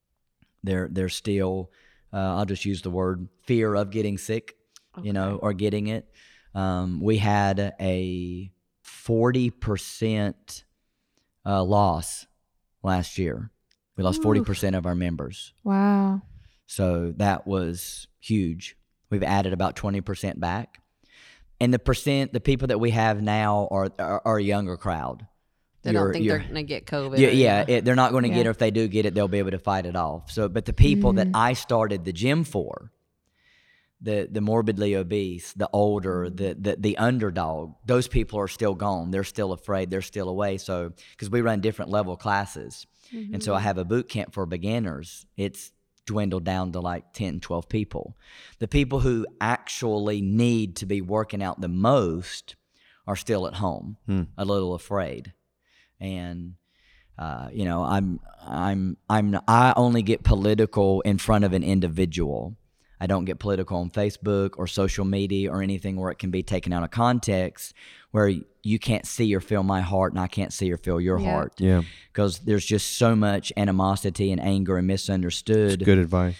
They're they're still. Uh, I'll just use the word fear of getting sick, okay. you know, or getting it. Um, we had a forty percent. Uh, loss last year, we lost forty percent of our members. Wow! So that was huge. We've added about twenty percent back, and the percent the people that we have now are are, are a younger crowd. They you're, don't think they're going to get COVID. Yeah, yeah it, they're not going to yeah. get it. If they do get it, they'll be able to fight it off. So, but the people mm. that I started the gym for. The, the morbidly obese the older the, the, the underdog those people are still gone they're still afraid they're still away so because we run different level classes mm-hmm. and so i have a boot camp for beginners it's dwindled down to like 10 12 people the people who actually need to be working out the most are still at home mm. a little afraid and uh, you know I'm, I'm i'm i'm i only get political in front of an individual I don't get political on Facebook or social media or anything where it can be taken out of context, where you can't see or feel my heart and I can't see or feel your yeah. heart. Yeah, because there's just so much animosity and anger and misunderstood. That's good advice.